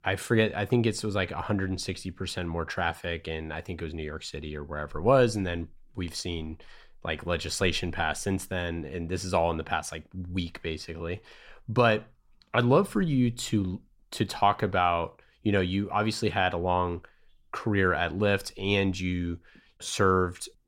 i forget i think it was like 160% more traffic and i think it was new york city or wherever it was and then we've seen like legislation passed since then and this is all in the past like week basically but i'd love for you to to talk about you know you obviously had a long career at lyft and you served